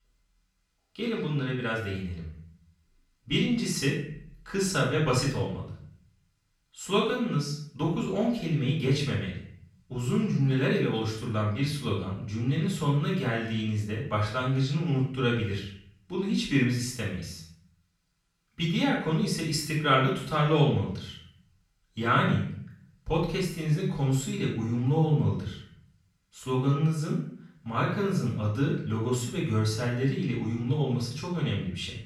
Gelin bunlara biraz değinelim. Birincisi, kısa ve basit olmalı. Sloganınız 9-10 kelimeyi geçmemeli. Uzun cümleler ile oluşturulan bir slogan cümlenin sonuna geldiğinizde başlangıcını unutturabilir. Bunu hiçbirimiz istemeyiz. Bir diğer konu ise istikrarlı tutarlı olmalıdır. Yani podcastinizin konusu ile uyumlu olmalıdır. Sloganınızın markanızın adı, logosu ve görselleri ile uyumlu olması çok önemli bir şey.